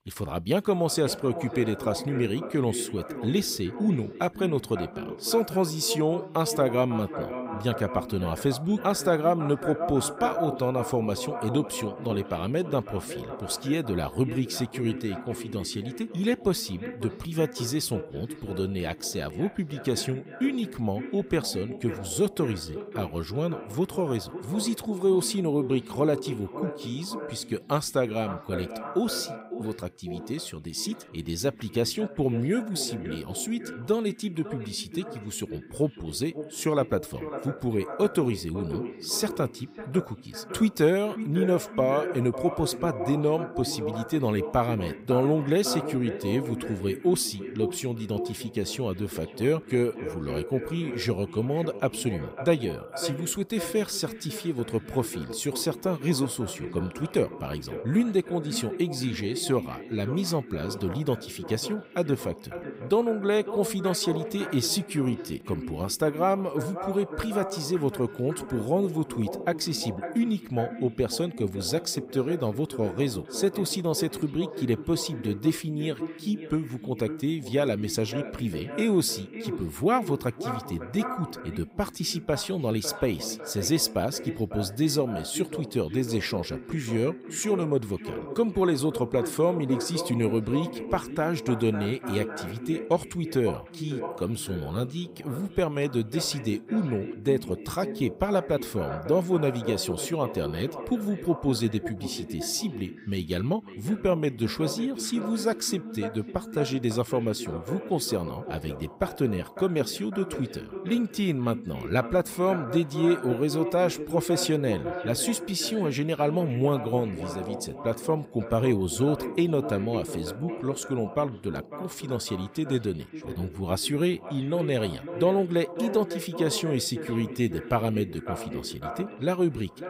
Il faudra bien commencer à se préoccuper des traces numériques que l'on souhaite laisser ou non après notre départ. Sans transition, Instagram maintenant. Bien qu'appartenant à Facebook, Instagram ne propose pas autant d'informations et d'options dans les paramètres d'un profil. Pour ce qui est de la rubrique sécurité et confidentialité, il est possible de privatiser son compte pour donner accès à vos publications uniquement aux personnes que vous autorisez à rejoindre votre réseau. Vous y trouverez aussi une rubrique relative aux cookies, puisque Instagram collecte aussi votre activité sur des sites et des applications pour mieux vous cibler ensuite dans les types de publicités qui vous seront proposés sur la plateforme. Vous pourrez autoriser ou non certains types de cookies. Twitter n'innove pas et ne propose pas d'énormes possibilités dans les paramètres. Dans l'onglet Sécurité, vous trouverez aussi l'option d'identification à deux facteurs que vous l'aurez compris, je recommande absolument. D'ailleurs, si vous souhaitez faire certifier votre profil sur certains réseaux sociaux comme Twitter, par exemple, l'une des conditions exigées. La mise en place de l'identification à deux facteurs. Dans l'onglet confidentialité et sécurité, comme pour Instagram, vous pourrez privatiser votre compte pour rendre vos tweets accessibles uniquement aux personnes que vous accepterez dans votre réseau. C'est aussi dans cette rubrique qu'il est possible de définir qui peut vous contacter via la messagerie privée et aussi qui peut voir votre activité d'écoute et de participation dans les spaces, ces espaces qui proposent désormais sur Twitter des échanges à plusieurs sur le mode vocal. Comme pour les autres plateformes, il existe une rubrique partage de données et activités hors Twitter qui, comme son nom l'indique, vous permet de décider ou non d'être traqué par la plateforme dans vos navigations sur Internet pour vous proposer des publicités ciblées mais également vous permettre de choisir si vous acceptez de partager des informations vous concernant avec des partenaires commerciaux de Twitter. LinkedIn maintenant, la plateforme dédiée au réseautage professionnel. La suspicion est généralement moins grande vis-à-vis de cette plateforme comparée aux autres et notamment à Facebook lorsque l'on parle de la confidentialité des données. Je vais donc vous rassurer, il n'en est rien. Dans l'onglet Identification et sécurité des paramètres de confidentialité, la rubrique